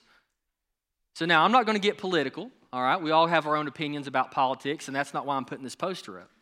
So now I'm not going to get political, all right? We all have our own opinions about politics, and that's not why I'm putting this poster up.